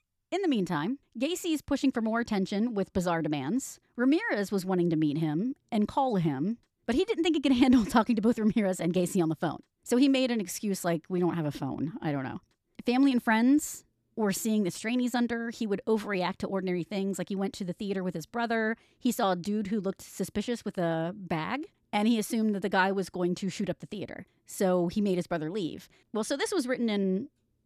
in the meantime, Gacy is pushing for more attention with bizarre demands. Ramirez was wanting to meet him and call him, but he didn't think he could handle talking to both Ramirez and Gacy on the phone. So he made an excuse like, we don't have a phone. I don't know. Family and friends were seeing the strain he's under. He would overreact to ordinary things. Like, he went to the theater with his brother. He saw a dude who looked suspicious with a bag, and he assumed that the guy was going to shoot up the theater. So he made his brother leave. Well, so this was written in